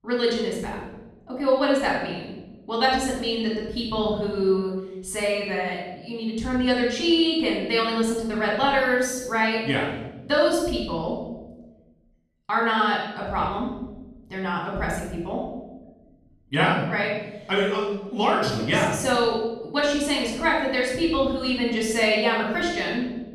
religion is bad. Okay. Well, what does that mean? Well, that doesn't mean that the people who say that you need to turn the other cheek and they only listen to the red letters, right? Yeah. Those people are not a problem. They're not oppressing people yeah right i mean uh, largely yeah so what she's saying is correct that there's people who even just say yeah i'm a christian